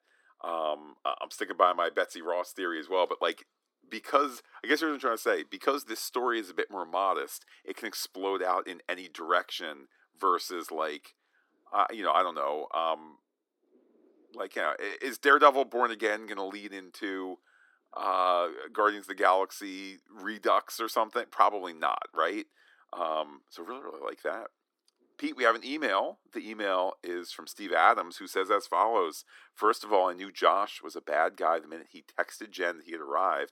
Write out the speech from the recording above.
um, i'm sticking by my betsy ross theory as well but like because i guess what i'm trying to say because this story is a bit more modest it can explode out in any direction versus like uh, you know i don't know Um, like, you know, is Daredevil Born Again gonna lead into uh Guardians of the Galaxy redux or something? Probably not, right? Um, so really, really like that. Pete, we have an email. The email is from Steve Adams who says as follows First of all, I knew Josh was a bad guy the minute he texted Jen that he had